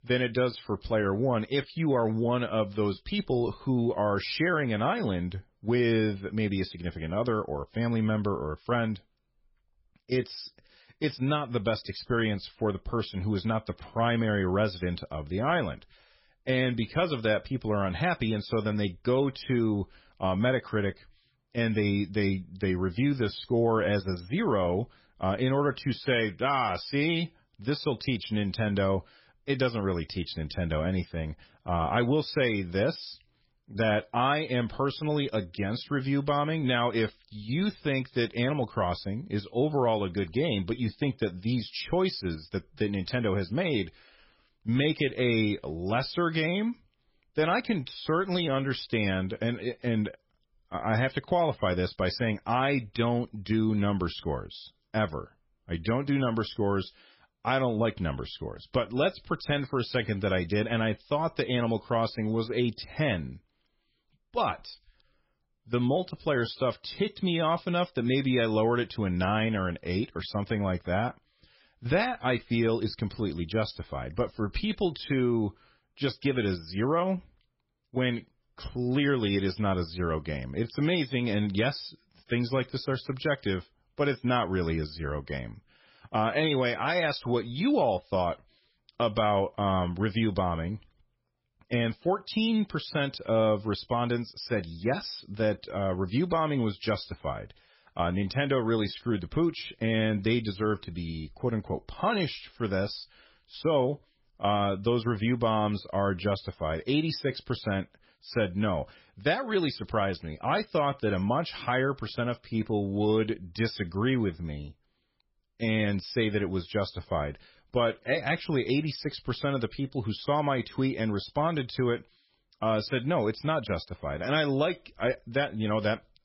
than it does for player one. If you are one of those people who are sharing an island with maybe a significant other or a family member or a friend, it's it's not the best experience for the person who is not the primary resident of the island. And because of that, people are unhappy, and so then they go to uh, Metacritic and they they they review the score as a zero uh, in order to say, ah, see, this will teach Nintendo. It doesn't really teach Nintendo anything. Uh, I will say this: that I am personally against review bombing. Now, if you think that Animal Crossing is overall a good game, but you think that these choices that that Nintendo has made make it a lesser game, then I can certainly understand. And and I have to qualify this by saying I don't do number scores ever. I don't do number scores. I don't like number scores, but let's pretend for a second that I did and I thought the animal crossing was a 10. But the multiplayer stuff ticked me off enough that maybe I lowered it to a 9 or an 8 or something like that. That I feel is completely justified. But for people to just give it a 0 when clearly it is not a zero game. It's amazing and yes, things like this are subjective, but it's not really a zero game. Uh, anyway, I asked what you all thought about um, review bombing, and 14% of respondents said yes, that uh, review bombing was justified. Uh, Nintendo really screwed the pooch, and they deserve to be, quote unquote, punished for this. So, uh, those review bombs are justified. 86% said no. That really surprised me. I thought that a much higher percent of people would disagree with me. And say that it was justified. But actually, 86% of the people who saw my tweet and responded to it uh, said, no, it's not justified. And I like I, that, you know, that